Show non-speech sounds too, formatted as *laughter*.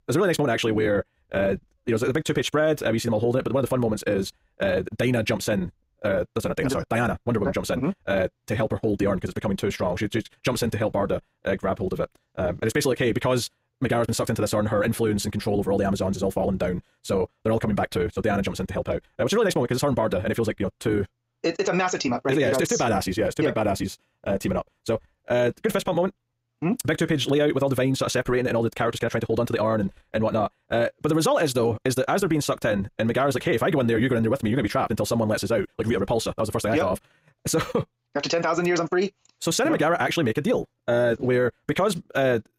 a really nice moment actually where, uh, you know, it's a big two page spread. Uh, we see them all holding it. But one of the fun moments is uh, Diana jumps in. That's uh, not Diana, sorry. Diana, Wonder Woman okay. jumps in. Mm-hmm. Uh, to help her hold the urn because it's becoming too strong. She, she jumps in to help Barda uh, grab hold of it. Um, and it's basically like, hey, because Megara has been sucked into this urn, her influence and control over all the Amazons has all fallen down. So they're all coming back too. So Diana jumps in to help out, uh, which is a really nice moment because it's her and Barda and it feels like, you know, two... It, it's a massive team up, right? It's, yeah, it's, it's bad yeah, it's two badasses. Yeah, it's two big badasses uh, teaming up. So... Uh, good fist pump moment. Mm. Big two page layout with all the vines sort of separating it and all the characters kind of trying to hold on to the urn and, and whatnot. Uh but the result is though, is that as they're being sucked in and Megara's like, hey, if I go in there, you go in there with me, you're gonna be trapped until someone lets us out, like Rita Repulsa. That was the first thing yep. I thought of. So *laughs* after ten thousand years I'm free. So Sin and yeah. Megara actually make a deal. Uh where because uh